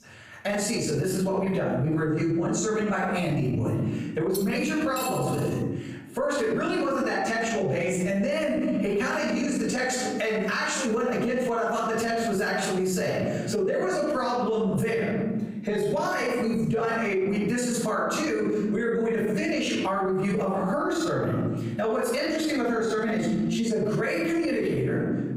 and see. So this is what we've done. We've reviewed one sermon by Andy Wood. There was major problems with it. First, it really wasn't that textual based, and then he kind of used the text and actually went against what I thought the text was actually saying. So there was a problem there. His wife, we've done a, we, this is part two, we are going to finish our review of her sermon. Now, what's interesting with her sermon is she's a great communicator,